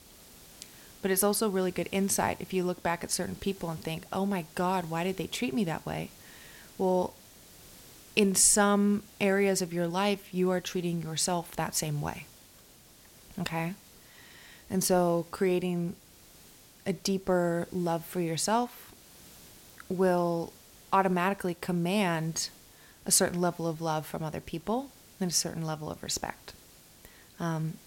But it's also really good insight if you look back at certain people and think, oh my God, why did they treat me that way? Well, in some areas of your life, you are treating yourself that same way. Okay? And so creating a deeper love for yourself will automatically command. A certain level of love from other people and a certain level of respect um,